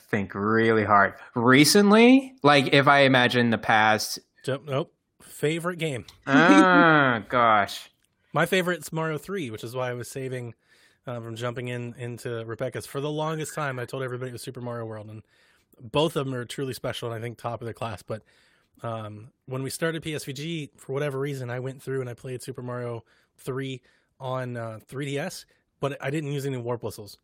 think really hard. Recently, like if I imagine the past. Nope. Oh, favorite game. oh, gosh. My favorite is Mario 3, which is why I was saving uh, from jumping in into Rebecca's. For the longest time, I told everybody it was Super Mario World, and both of them are truly special and I think top of their class. But um, when we started PSVG, for whatever reason, I went through and I played Super Mario 3 on uh, 3DS, but I didn't use any warp whistles.